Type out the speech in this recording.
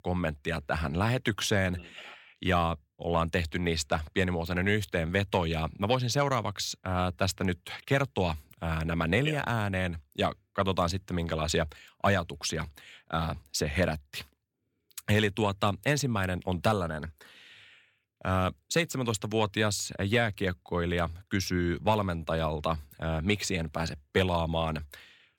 kommenttia tähän lähetykseen. Ja Ollaan tehty niistä pienimuotoinen yhteenveto, vetoja. mä voisin seuraavaksi tästä nyt kertoa nämä neljä ääneen, ja katsotaan sitten, minkälaisia ajatuksia se herätti. Eli tuota, ensimmäinen on tällainen. 17-vuotias jääkiekkoilija kysyy valmentajalta, miksi en pääse pelaamaan.